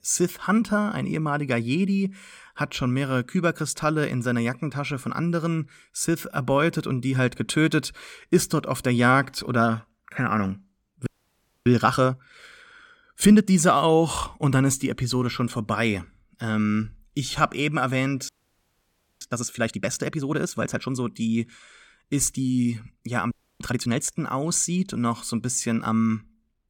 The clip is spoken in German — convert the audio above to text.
Sith Hunter ein ehemaliger Jedi hat schon mehrere Kyber in seiner Jackentasche von anderen Sith erbeutet und die halt getötet ist dort auf der Jagd oder keine Ahnung will Rache findet diese auch und dann ist die Episode schon vorbei ähm, ich habe eben erwähnt, dass es vielleicht die beste Episode ist, weil es halt schon so die ist, die ja am traditionellsten aussieht und noch so ein bisschen am,